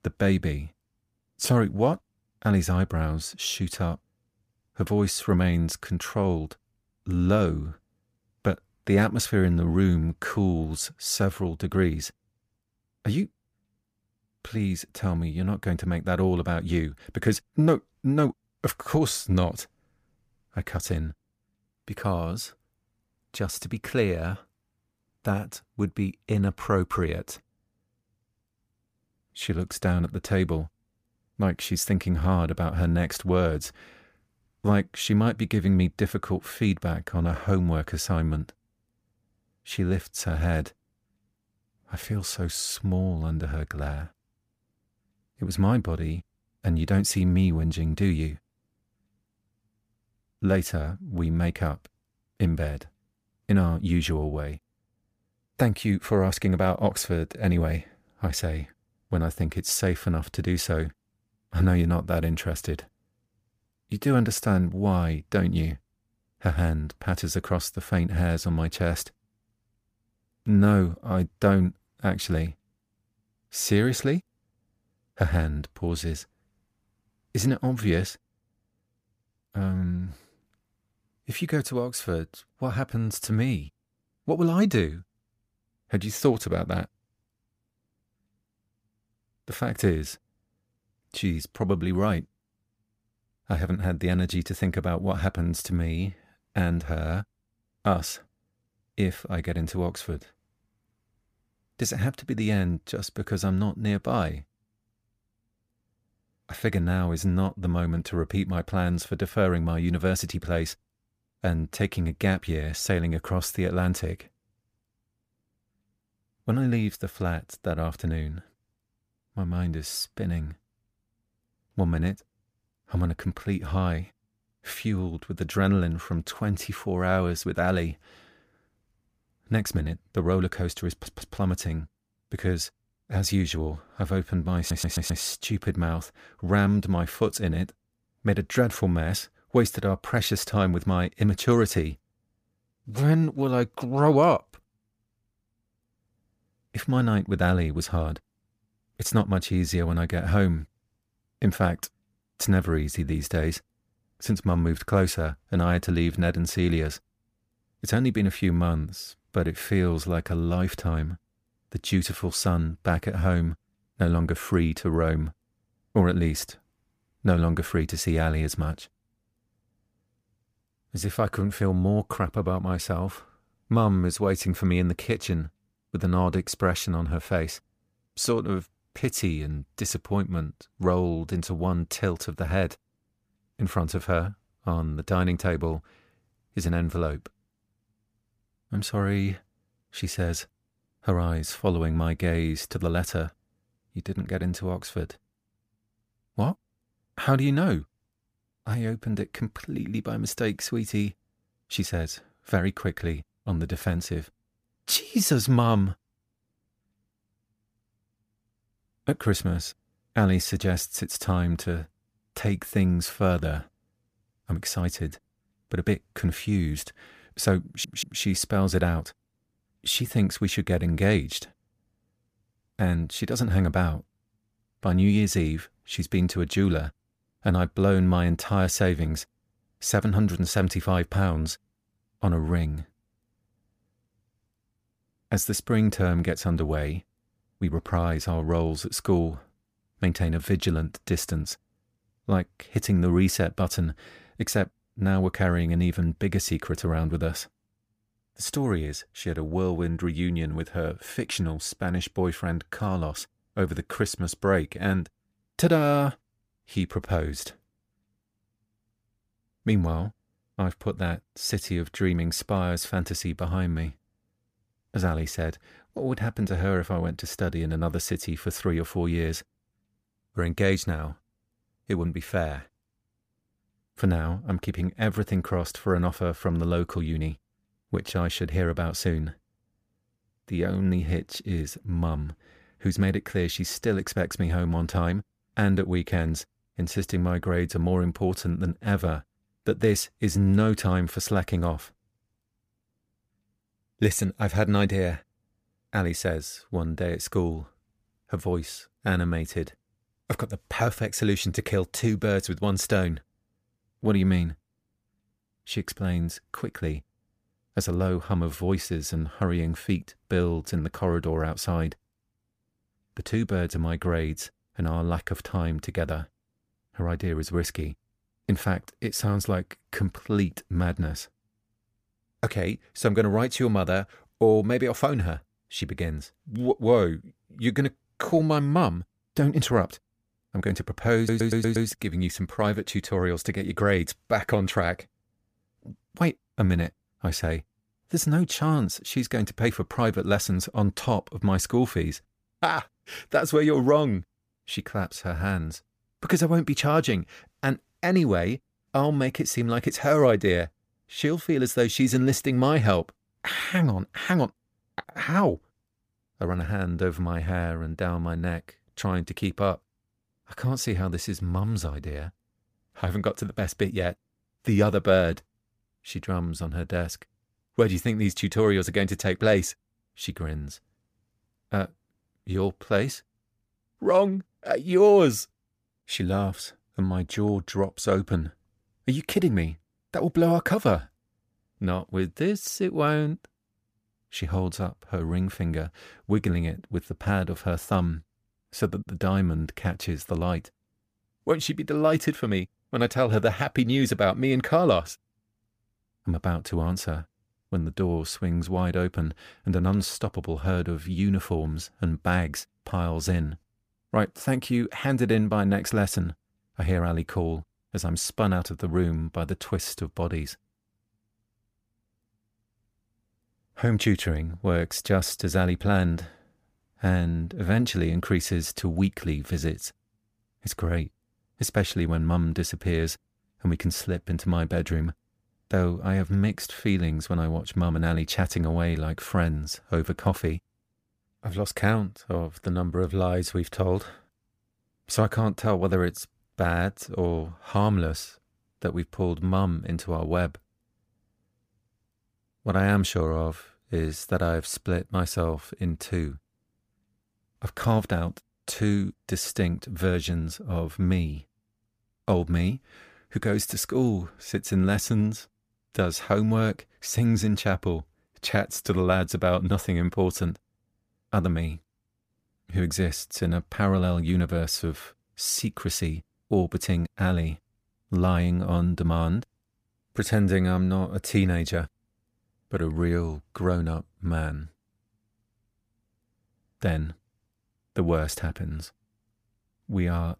the baby. Sorry, what? Ali's eyebrows shoot up. Her voice remains controlled, low, but the atmosphere in the room cools several degrees. Are you. Please tell me you're not going to make that all about you, because. No, no, of course not. I cut in. Because, just to be clear, that would be inappropriate. She looks down at the table, like she's thinking hard about her next words, like she might be giving me difficult feedback on a homework assignment. She lifts her head. I feel so small under her glare. It was my body, and you don't see me whinging, do you? Later, we make up, in bed, in our usual way. Thank you for asking about Oxford anyway, I say, when I think it's safe enough to do so. I know you're not that interested. You do understand why, don't you? Her hand patters across the faint hairs on my chest. No, I don't, actually. Seriously? Her hand pauses. Isn't it obvious? Um. If you go to Oxford, what happens to me? What will I do? Had you thought about that? The fact is, she's probably right. I haven't had the energy to think about what happens to me and her, us, if I get into Oxford. Does it have to be the end just because I'm not nearby? I figure now is not the moment to repeat my plans for deferring my university place and taking a gap year sailing across the Atlantic. When I leave the flat that afternoon, my mind is spinning. One minute, I'm on a complete high, fueled with adrenaline from 24 hours with Ali. Next minute, the roller coaster is plummeting because, as usual, I've opened my stupid mouth, rammed my foot in it, made a dreadful mess, wasted our precious time with my immaturity. When will I grow up? If my night with Ali was hard, it's not much easier when I get home. In fact, it's never easy these days, since Mum moved closer and I had to leave Ned and Celia's. It's only been a few months, but it feels like a lifetime. The dutiful son back at home, no longer free to roam, or at least, no longer free to see Ali as much. As if I couldn't feel more crap about myself. Mum is waiting for me in the kitchen. With an odd expression on her face, sort of pity and disappointment rolled into one tilt of the head. In front of her, on the dining table, is an envelope. I'm sorry, she says, her eyes following my gaze to the letter. You didn't get into Oxford. What? How do you know? I opened it completely by mistake, sweetie, she says, very quickly, on the defensive. Jesus, Mum! At Christmas, Ali suggests it's time to take things further. I'm excited, but a bit confused, so she spells it out. She thinks we should get engaged. And she doesn't hang about. By New Year's Eve, she's been to a jeweller, and I've blown my entire savings, £775, on a ring. As the spring term gets underway, we reprise our roles at school, maintain a vigilant distance, like hitting the reset button, except now we're carrying an even bigger secret around with us. The story is she had a whirlwind reunion with her fictional Spanish boyfriend Carlos over the Christmas break, and ta da! He proposed. Meanwhile, I've put that city of dreaming spires fantasy behind me. As Ali said, what would happen to her if I went to study in another city for three or four years? We're engaged now. It wouldn't be fair. For now, I'm keeping everything crossed for an offer from the local uni, which I should hear about soon. The only hitch is Mum, who's made it clear she still expects me home on time and at weekends, insisting my grades are more important than ever, that this is no time for slacking off. Listen, I've had an idea, Ali says one day at school, her voice animated. I've got the perfect solution to kill two birds with one stone. What do you mean? She explains quickly, as a low hum of voices and hurrying feet builds in the corridor outside. The two birds are my grades and our lack of time together. Her idea is risky. In fact, it sounds like complete madness. Okay, so I'm going to write to your mother, or maybe I'll phone her. She begins. Whoa, whoa. you're going to call my mum? Don't interrupt. I'm going to propose giving you some private tutorials to get your grades back on track. Wait a minute, I say. There's no chance she's going to pay for private lessons on top of my school fees. Ah, that's where you're wrong. She claps her hands. Because I won't be charging, and anyway, I'll make it seem like it's her idea. She'll feel as though she's enlisting my help. Hang on, hang on. How? I run a hand over my hair and down my neck, trying to keep up. I can't see how this is Mum's idea. I haven't got to the best bit yet. The other bird. She drums on her desk. Where do you think these tutorials are going to take place? She grins. At your place? Wrong, at yours. She laughs, and my jaw drops open. Are you kidding me? that will blow our cover not with this it won't she holds up her ring finger wiggling it with the pad of her thumb so that the diamond catches the light won't she be delighted for me when i tell her the happy news about me and carlos i'm about to answer when the door swings wide open and an unstoppable herd of uniforms and bags piles in right thank you handed in by next lesson i hear ali call. As I'm spun out of the room by the twist of bodies. Home tutoring works just as Ali planned and eventually increases to weekly visits. It's great, especially when Mum disappears and we can slip into my bedroom, though I have mixed feelings when I watch Mum and Ali chatting away like friends over coffee. I've lost count of the number of lies we've told, so I can't tell whether it's Bad or harmless, that we've pulled mum into our web. What I am sure of is that I've split myself in two. I've carved out two distinct versions of me. Old me, who goes to school, sits in lessons, does homework, sings in chapel, chats to the lads about nothing important. Other me, who exists in a parallel universe of secrecy. Orbiting Alley, lying on demand, pretending I'm not a teenager, but a real grown up man. Then, the worst happens. We are